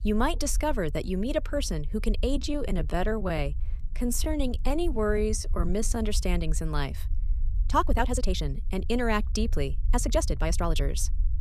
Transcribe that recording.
You might discover that you meet a person who can aid you in a better way concerning any worries or misunderstandings in life. Talk without hesitation and interact deeply, as suggested by astrologers.